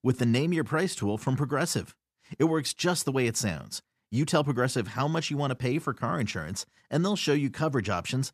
with the Name Your Price tool from Progressive. It works just the way it sounds. You tell Progressive how much you want to pay for car insurance, and they'll show you coverage options